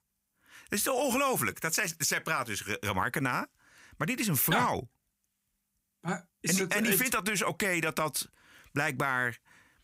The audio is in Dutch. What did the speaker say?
Dat is toch ongelooflijk? Zij, zij praat dus re- remarken na. Maar dit is een vrouw. Ja. Is en en die, het... die vindt dat dus oké... Okay, dat dat blijkbaar